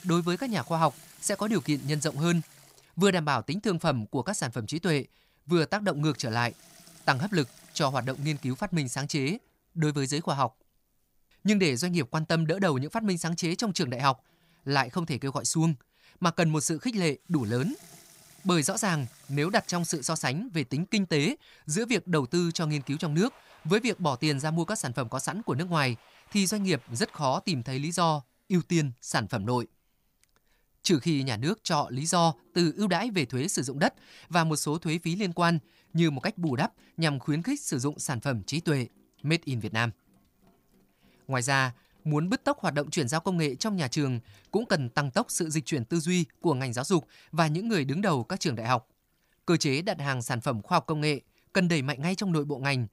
đối với các nhà khoa học sẽ có điều kiện nhân rộng hơn, vừa đảm bảo tính thương phẩm của các sản phẩm trí tuệ, vừa tác động ngược trở lại, tăng hấp lực cho hoạt động nghiên cứu phát minh sáng chế đối với giới khoa học. Nhưng để doanh nghiệp quan tâm đỡ đầu những phát minh sáng chế trong trường đại học lại không thể kêu gọi xuông, mà cần một sự khích lệ đủ lớn. Bởi rõ ràng, nếu đặt trong sự so sánh về tính kinh tế giữa việc đầu tư cho nghiên cứu trong nước với việc bỏ tiền ra mua các sản phẩm có sẵn của nước ngoài thì doanh nghiệp rất khó tìm thấy lý do ưu tiên sản phẩm nội. Trừ khi nhà nước cho lý do từ ưu đãi về thuế sử dụng đất và một số thuế phí liên quan như một cách bù đắp nhằm khuyến khích sử dụng sản phẩm trí tuệ made in Việt Nam. Ngoài ra, muốn bứt tốc hoạt động chuyển giao công nghệ trong nhà trường cũng cần tăng tốc sự dịch chuyển tư duy của ngành giáo dục và những người đứng đầu các trường đại học. Cơ chế đặt hàng sản phẩm khoa học công nghệ cần đẩy mạnh ngay trong nội bộ ngành